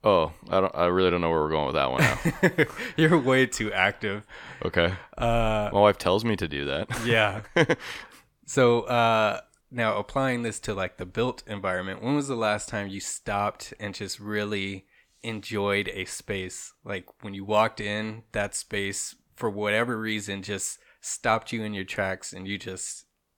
oh, I don't, I really don't know where we're going with that one. Now. You're way too active. Okay, uh, my wife tells me to do that. yeah. So uh, now applying this to like the built environment, when was the last time you stopped and just really enjoyed a space? Like when you walked in that space for whatever reason, just stopped you in your tracks and you just